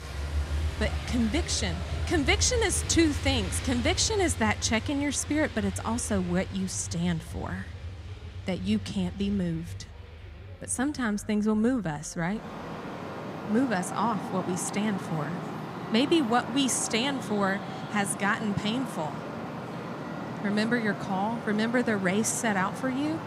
But conviction, conviction is two things. Conviction is that check in your spirit, but it's also what you stand for, that you can't be moved. But sometimes things will move us, right? Move us off what we stand for. Maybe what we stand for has gotten painful. Remember your call? Remember the race set out for you?